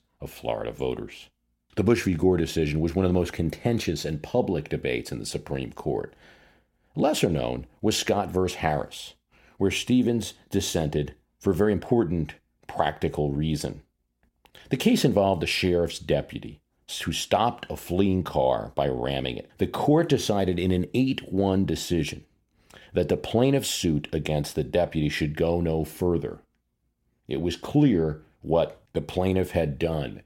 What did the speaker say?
of Florida voters. The Bush v. Gore decision was one of the most contentious and public debates in the Supreme Court. Lesser known was Scott v. Harris, where Stevens dissented for a very important practical reason. The case involved a sheriff's deputy who stopped a fleeing car by ramming it. The court decided in an 8 1 decision. That the plaintiff's suit against the deputy should go no further. It was clear what the plaintiff had done,